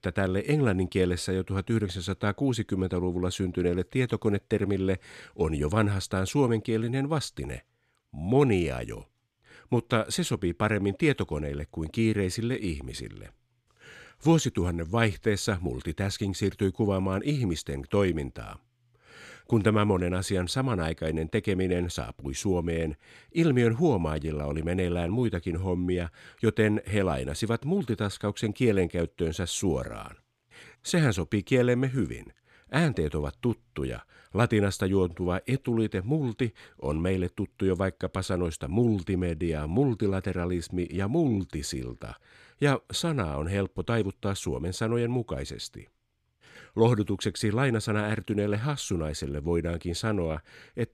tälle englanninkielessä jo 1960-luvulla syntyneelle tietokonetermille on jo vanhastaan suomenkielinen vastine, moniajo, mutta se sopii paremmin tietokoneille kuin kiireisille ihmisille. Vuosituhannen vaihteessa multitasking siirtyi kuvaamaan ihmisten toimintaa. Kun tämä monen asian samanaikainen tekeminen saapui Suomeen, ilmiön huomaajilla oli meneillään muitakin hommia, joten he lainasivat multitaskauksen kielenkäyttöönsä suoraan. Sehän sopii kielemme hyvin. Äänteet ovat tuttuja. Latinasta juontuva etulite multi on meille tuttu jo vaikkapa sanoista multimedia, multilateralismi ja multisilta. Ja sanaa on helppo taivuttaa Suomen sanojen mukaisesti. Lohdutukseksi lainasana ärtyneelle hassunaiselle voidaankin sanoa,